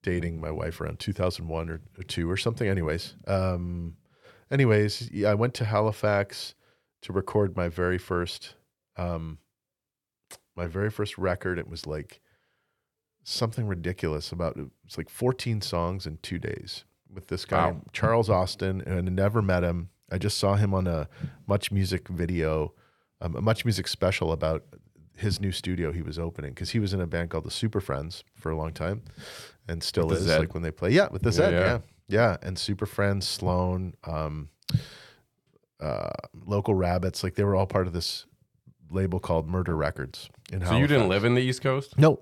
dating my wife around 2001 or, or 2 or something anyways um anyways i went to halifax to record my very first um my very first record it was like something ridiculous about it's like 14 songs in 2 days with this guy wow. charles austin and I never met him i just saw him on a much music video um, a much music special about his new studio he was opening because he was in a band called the Super Superfriends for a long time, and still is. Z. Like when they play, yeah, with this set, well, yeah. yeah, yeah. And Superfriends, Sloan, um, uh, local rabbits, like they were all part of this label called Murder Records. In so Hall you Falls. didn't live in the East Coast, no.